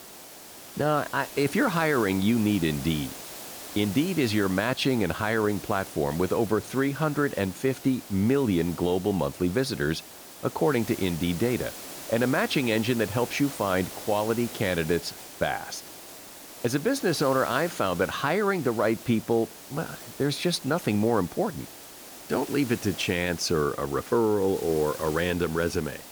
Now, I, if you're hiring, you need Indeed. Indeed is your matching and hiring platform with over 350 million global monthly visitors. According to Indeed Data, and a matching engine that helps you find quality candidates fast. As a business owner, I've found that hiring the right people, well, there's just nothing more important. Don't leave it to chance or a referral or a random resume.